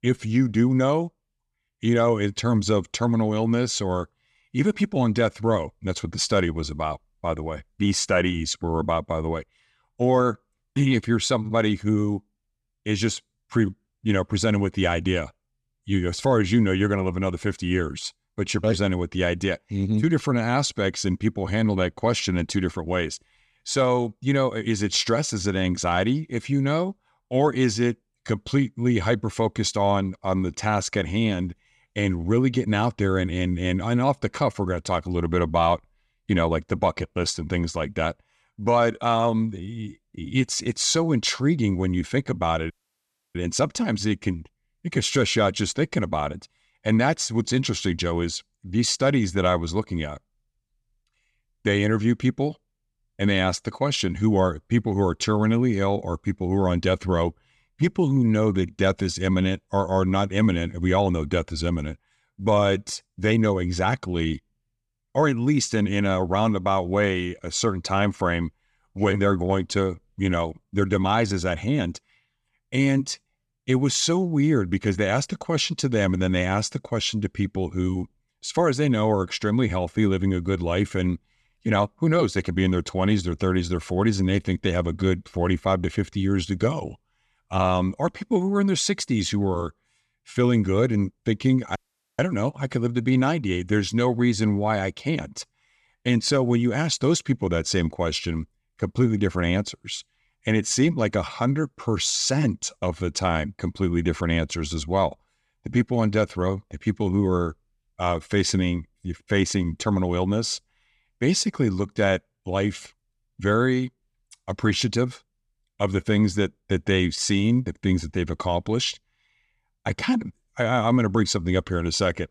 if you do know, you know in terms of terminal illness or even people on death row, that's what the study was about by the way. these studies were about by the way. Or if you're somebody who is just pre you know, presented with the idea, you as far as you know, you're gonna live another 50 years, but you're presented right. with the idea. Mm-hmm. Two different aspects and people handle that question in two different ways. So, you know, is it stress, is it anxiety, if you know, or is it completely hyper focused on on the task at hand and really getting out there and and and and off the cuff, we're gonna talk a little bit about, you know, like the bucket list and things like that. But um, it's it's so intriguing when you think about it, and sometimes it can it can stress you out just thinking about it. And that's what's interesting, Joe, is these studies that I was looking at. They interview people, and they ask the question: Who are people who are terminally ill, or people who are on death row, people who know that death is imminent, or are, are not imminent? We all know death is imminent, but they know exactly, or at least in, in a roundabout way, a certain time frame when they're going to you know their demise is at hand and it was so weird because they asked the question to them and then they asked the question to people who as far as they know are extremely healthy living a good life and you know who knows they could be in their 20s their 30s their 40s and they think they have a good 45 to 50 years to go um, or people who were in their 60s who are feeling good and thinking i don't know i could live to be 98 there's no reason why i can't and so when you ask those people that same question completely different answers and it seemed like hundred percent of the time completely different answers as well. The people on death row, the people who are uh, facing facing terminal illness, basically looked at life very appreciative of the things that that they've seen, the things that they've accomplished. I kind of I, I'm going to bring something up here in a